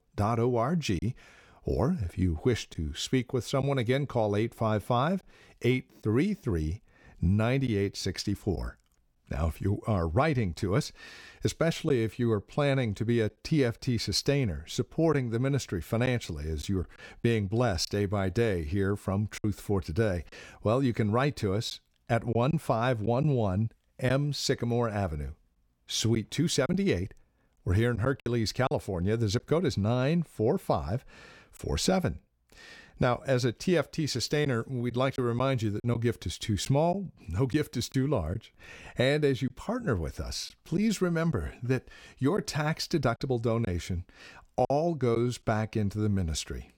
Or if you wish to speak with someone again, call 855 833 9864. Now, if you are writing to us, especially if you are planning to be a TFT sustainer, supporting the ministry financially as you are being blessed day by day here from Truth for Today, well, you can write to us at 1511 M Sycamore Avenue, Suite 278. We're here in Hercules, California. The zip code is 94547. Now, as a TFT Sustainer, we'd like to remind you that no gift is too small, no gift is too large. And as you partner with us, please remember that your tax deductible donation all goes back into the ministry,